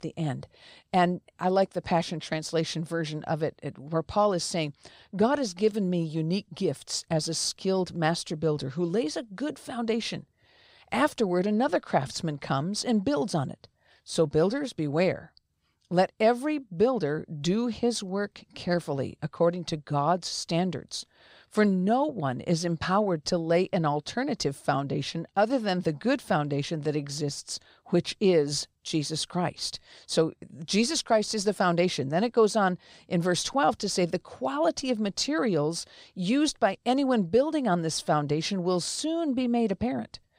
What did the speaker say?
the end and i like the passion translation version of it where paul is saying god has given me unique gifts as a skilled master builder who lays a good foundation. Afterward, another craftsman comes and builds on it. So, builders, beware. Let every builder do his work carefully according to God's standards. For no one is empowered to lay an alternative foundation other than the good foundation that exists, which is Jesus Christ. So, Jesus Christ is the foundation. Then it goes on in verse 12 to say the quality of materials used by anyone building on this foundation will soon be made apparent.